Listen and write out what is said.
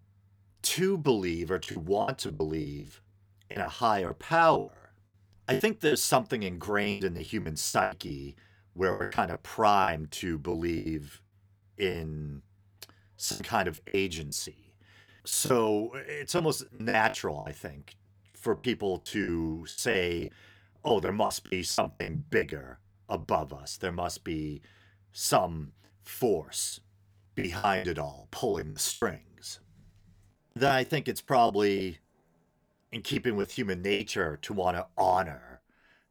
To believe or to want to believe in a higher power, I think there's something ingrained in the human psyche where we're kind of primed to believe in some kind of agency. So it's almost natural, I think, for people to say, oh, there must be something bigger above us, there must be some force behind it all pulling the strings and then I think it's probably in keeping with human nature to want to honor